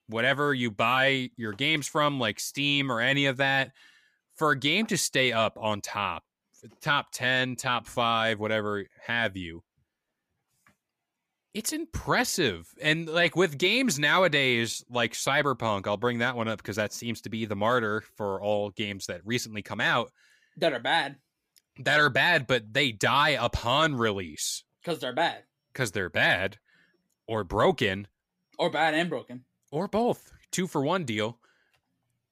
whatever you buy your games from, like Steam or any of that, for a game to stay up on top, top ten, top five, whatever have you, it's impressive. And like with games nowadays, like Cyberpunk, I'll bring that one up because that seems to be the martyr for all games that recently come out that are bad, that are bad, but they die upon release because they're bad because they're bad or broken or bad and broken or both two for one deal